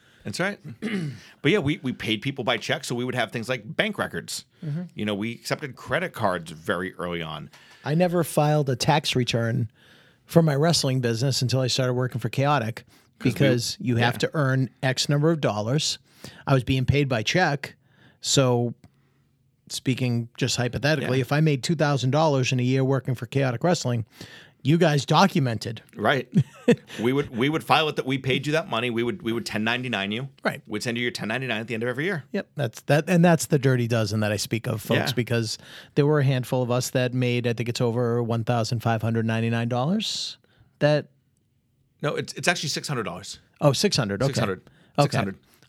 That's right. but yeah, we, we paid people by check, so we would have things like bank records. Mm-hmm. You know, we accepted credit cards very early on. I never filed a tax return for my wrestling business until I started working for Chaotic because we, you yeah. have to earn X number of dollars. I was being paid by check. So, speaking just hypothetically, yeah. if I made $2,000 in a year working for Chaotic Wrestling, you guys documented, right? we would we would file it that we paid you that money. We would we would ten ninety nine you, right? We'd send you your ten ninety nine at the end of every year. Yep, that's that, and that's the dirty dozen that I speak of, folks. Yeah. Because there were a handful of us that made I think it's over one thousand five hundred ninety nine dollars. That no, it's, it's actually six hundred dollars. Oh, Oh, six hundred. Okay, six hundred. Okay. Six hundred.